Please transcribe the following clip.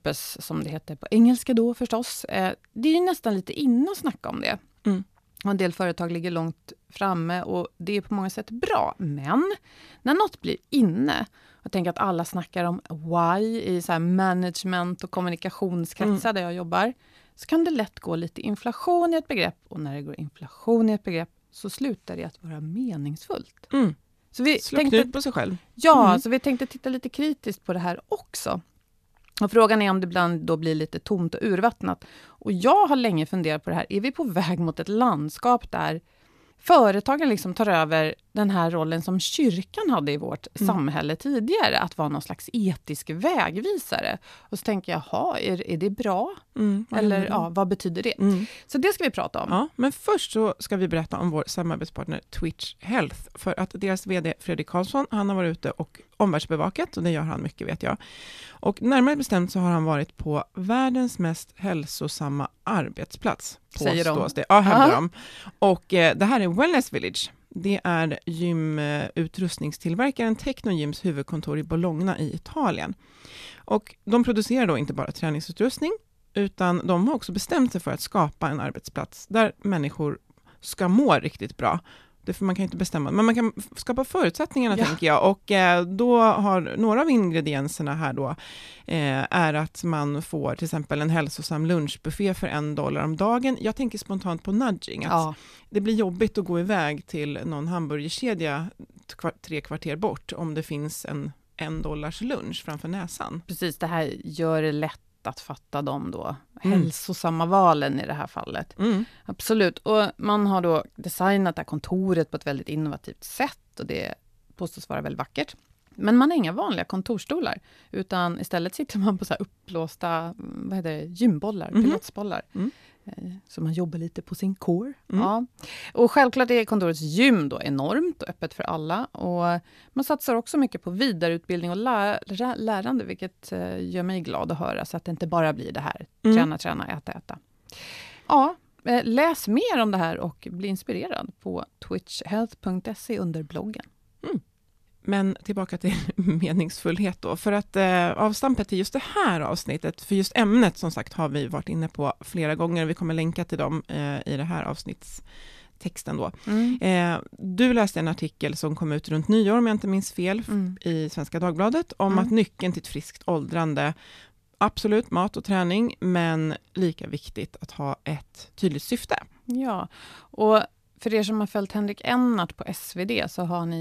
som det heter på engelska då förstås, eh, det är ju nästan lite inne att snacka om det. Mm. Och en del företag ligger långt framme och det är på många sätt bra, men när något blir inne, och jag tänker att alla snackar om why i så här management och kommunikationskretsar, mm. där jag jobbar, så kan det lätt gå lite inflation i ett begrepp, och när det går inflation i ett begrepp, så slutar det att vara meningsfullt. Mm. Så vi knut på sig själv. Ja, mm. så vi tänkte titta lite kritiskt på det här också. Och frågan är om det ibland då ibland blir lite tomt och urvattnat. Och jag har länge funderat på det här, är vi på väg mot ett landskap där företagen liksom tar över den här rollen som kyrkan hade i vårt mm. samhälle tidigare, att vara någon slags etisk vägvisare. Och så tänker jag, jaha, är, är det bra? Mm. Eller mm. Ja, vad betyder det? Mm. Så det ska vi prata om. Ja, men först så ska vi berätta om vår samarbetspartner Twitch Health, för att deras VD Fredrik Karlsson, han har varit ute och omvärldsbevakat, och det gör han mycket, vet jag. Och närmare bestämt så har han varit på världens mest hälsosamma arbetsplats, påstås de? det. Aha, Aha. Och eh, det här är Wellness Village. Det är gymutrustningstillverkaren Technogyms huvudkontor i Bologna i Italien. Och de producerar då inte bara träningsutrustning, utan de har också bestämt sig för att skapa en arbetsplats där människor ska må riktigt bra. Det för man, kan inte bestämma. Men man kan skapa förutsättningarna, ja. tänker jag. Och då har några av ingredienserna här då, är att man får till exempel en hälsosam lunchbuffé för en dollar om dagen. Jag tänker spontant på nudging, att ja. det blir jobbigt att gå iväg till någon hamburgerskedja tre kvarter bort om det finns en dollars lunch framför näsan. Precis, det här gör det lätt att fatta de då mm. hälsosamma valen i det här fallet. Mm. Absolut, och man har då designat det här kontoret på ett väldigt innovativt sätt. Och det påstås vara väldigt vackert. Men man har inga vanliga kontorstolar Utan istället sitter man på upplåsta vad heter det, gymbollar, mm. pilatesbollar. Mm. Så man jobbar lite på sin core. Mm. Ja. Och Självklart är kontorets gym då enormt, och öppet för alla. Och man satsar också mycket på vidareutbildning och lära- lärande, vilket gör mig glad att höra, så att det inte bara blir det här, träna, mm. träna, äta, äta. Ja. Läs mer om det här och bli inspirerad på twitchhealth.se under bloggen. Mm. Men tillbaka till meningsfullhet då. För att eh, avstampet till just det här avsnittet, för just ämnet, som sagt, har vi varit inne på flera gånger, vi kommer att länka till dem eh, i det här avsnittstexten. Då. Mm. Eh, du läste en artikel som kom ut runt nyår, om jag inte minns fel, mm. i Svenska Dagbladet, om mm. att nyckeln till ett friskt åldrande, absolut mat och träning, men lika viktigt att ha ett tydligt syfte. Ja. Och- för er som har följt Henrik Ennart på SvD så har ni